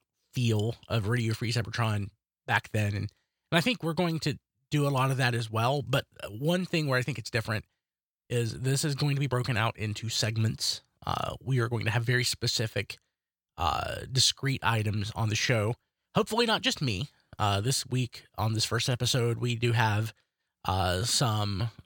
feel of Radio Free Cybertron back then, and, and I think we're going to do a lot of that as well. But one thing where I think it's different is this is going to be broken out into segments. Uh, we are going to have very specific, uh, discrete items on the show. Hopefully, not just me. Uh, this week on this first episode, we do have uh, some